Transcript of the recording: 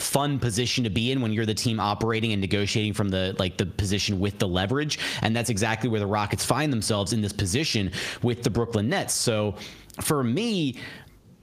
fun position to be in when you're the team operating and negotiating from the like the position with the leverage. And that's exactly where the Rockets find themselves in this position with the Brooklyn Nets. So, for me